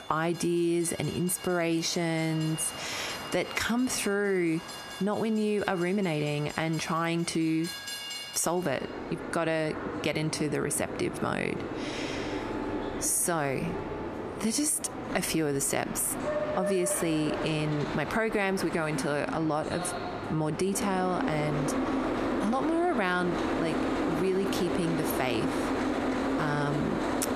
ideas and inspirations that come through, not when you are ruminating and trying to solve it. You've got to get into the receptive mode. So, they're just a few of the steps obviously in my programs we go into a lot of more detail and a lot more around like really keeping the faith um,